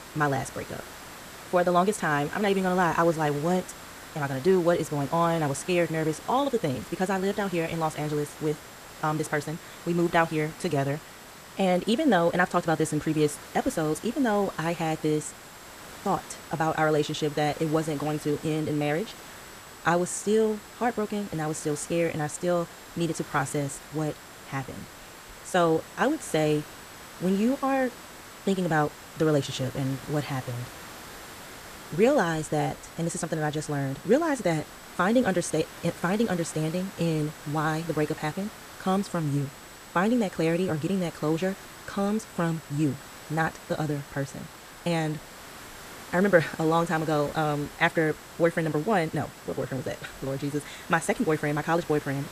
my last breakup, for the longest time, I'm not even gonna lie, I was like, what am I gonna do? What is going on? I was scared, nervous, all of the things. Because I lived out here in Los Angeles with um, this person, we moved out here together. And even though, and I've talked about this in previous episodes, even though I had this thought about our relationship that it wasn't going to end in marriage, I was still heartbroken and I was still scared and I still needed to process what happened. So I would say when you are thinking about the relationship and what happened, Realize that, and this is something that I just learned realize that finding understa- finding understanding in why the breakup happened comes from you. Finding that clarity or getting that closure comes from you, not the other person. And I remember a long time ago, um, after boyfriend number one, no. What boyfriend was that? Lord Jesus. My second boyfriend, my college boyfriend,